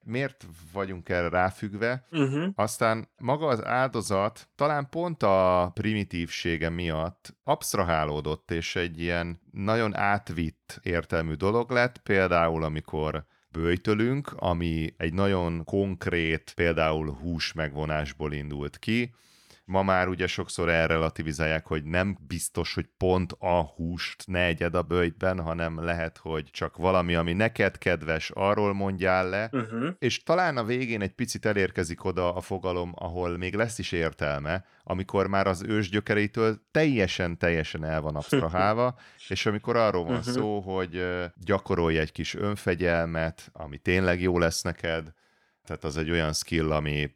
miért vagyunk el ráfüggve, uh-huh. aztán maga az áldozat talán pont a primitívsége miatt absztrahálódott és egy ilyen nagyon átvitt értelmű dolog lett, például amikor bőjtölünk, ami egy nagyon konkrét például hús megvonásból indult ki, Ma már ugye sokszor elrelativizálják, hogy nem biztos, hogy pont a húst ne egyed a bőjtben, hanem lehet, hogy csak valami, ami neked kedves, arról mondjál le. Uh-huh. És talán a végén egy picit elérkezik oda a fogalom, ahol még lesz is értelme, amikor már az ős gyökereitől teljesen-teljesen el van abstrahálva, és amikor arról van uh-huh. szó, hogy gyakorolj egy kis önfegyelmet, ami tényleg jó lesz neked, tehát az egy olyan skill, ami